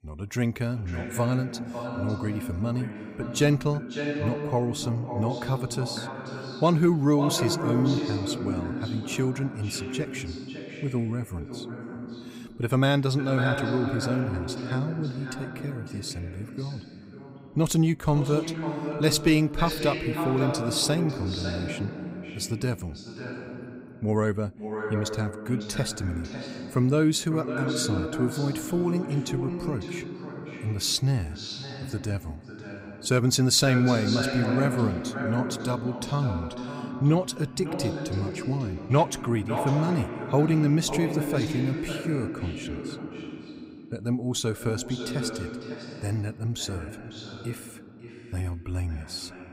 not a drinker, not violent, nor greedy for money, but gentle, not quarrelsome, not covetous, one who rules his own house well, having children in subjection with all reverence. But if a man doesn't know how to rule his own house, how will he take care of the assembly of God? Not a new convert, lest being puffed up he fall into the same condemnation as the devil. Moreover, he must have good testimony from those who are outside to avoid falling into reproach and the snare of the devil. Servants in the same way must be reverent, not double-tongued, not addicted to much wine, not greedy for money, holding the mystery of the faith in a pure conscience. Let them also first be tested, then let them serve, if they are blameless.